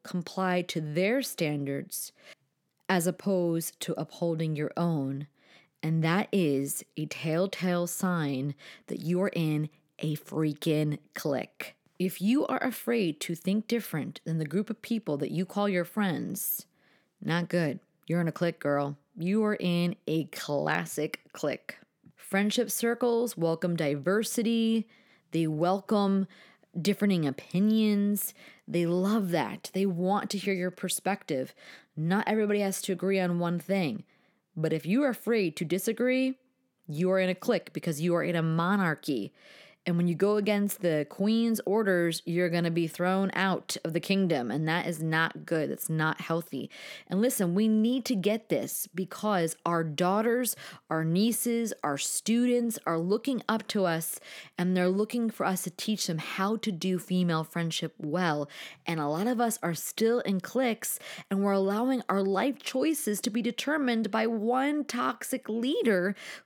comply to their standards as opposed to upholding your own. And that is a telltale sign that you are in a freaking clique. If you are afraid to think different than the group of people that you call your friends, not good. You're in a clique, girl. You are in a classic clique. Friendship circles welcome diversity. They welcome differing opinions. They love that. They want to hear your perspective. Not everybody has to agree on one thing. But if you are afraid to disagree, you are in a clique because you are in a monarchy. And when you go against the queen's orders, you're gonna be thrown out of the kingdom. And that is not good. That's not healthy. And listen, we need to get this because our daughters, our nieces, our students are looking up to us and they're looking for us to teach them how to do female friendship well. And a lot of us are still in cliques and we're allowing our life choices to be determined by one toxic leader